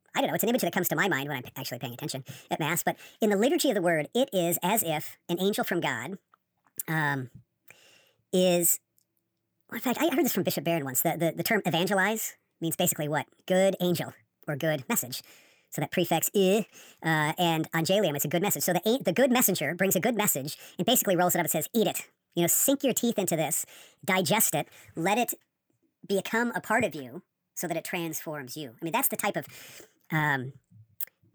I don't know. It's an image that comes to my mind when I'm actually paying attention at mass. But in the liturgy of the word, it is as if an angel from God. Um is, in fact, I heard this from Bishop Barron once. The, the, the term evangelize means basically what? Good angel or good message. So that prefix, e, uh, and angelium, it's a good message. So the, the good messenger brings a good message and basically rolls it up and says, eat it. You know, sink your teeth into this. Digest it. Let it become a part of you. So that it transforms you. I mean, that's the type of. Um,